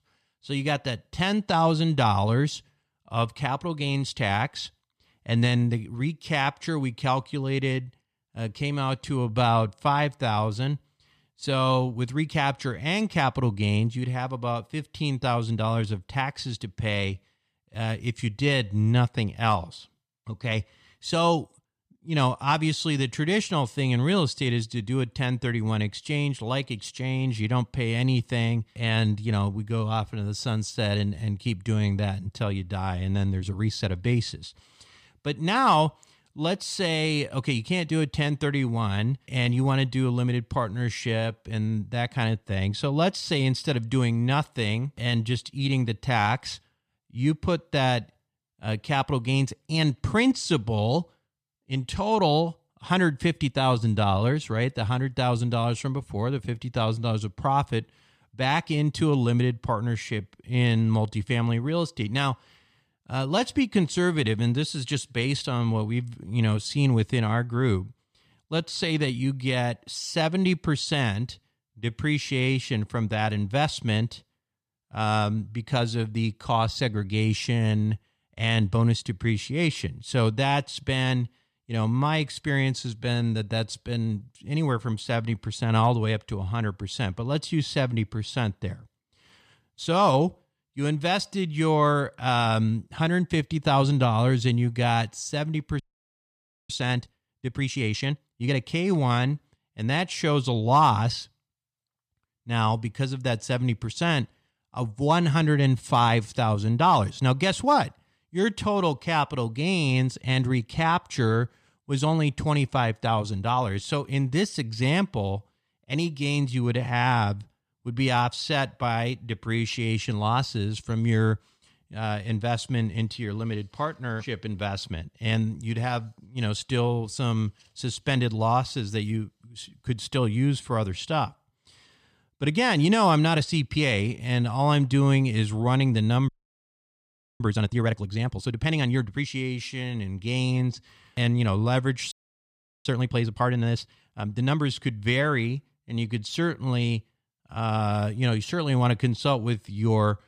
So, you got that $10,000 of capital gains tax. And then the recapture, we calculated. Uh, came out to about 5000 So, with recapture and capital gains, you'd have about $15,000 of taxes to pay uh, if you did nothing else. Okay. So, you know, obviously the traditional thing in real estate is to do a 1031 exchange, like exchange. You don't pay anything. And, you know, we go off into the sunset and, and keep doing that until you die. And then there's a reset of basis. But now, Let's say, okay, you can't do a 1031 and you want to do a limited partnership and that kind of thing. So let's say instead of doing nothing and just eating the tax, you put that uh, capital gains and principal in total $150,000, right? The $100,000 from before, the $50,000 of profit back into a limited partnership in multifamily real estate. Now, uh, let's be conservative, and this is just based on what we've, you know, seen within our group. Let's say that you get 70% depreciation from that investment um, because of the cost segregation and bonus depreciation. So, that's been, you know, my experience has been that that's been anywhere from 70% all the way up to 100%, but let's use 70% there. So... You invested your um, $150,000 and you got 70% depreciation. You get a K1 and that shows a loss now because of that 70% of $105,000. Now, guess what? Your total capital gains and recapture was only $25,000. So, in this example, any gains you would have. Would be offset by depreciation losses from your uh, investment into your limited partnership investment, and you'd have, you know, still some suspended losses that you could still use for other stuff. But again, you know, I'm not a CPA, and all I'm doing is running the numbers on a theoretical example. So depending on your depreciation and gains, and you know, leverage certainly plays a part in this. Um, the numbers could vary, and you could certainly. Uh, You know, you certainly want to consult with your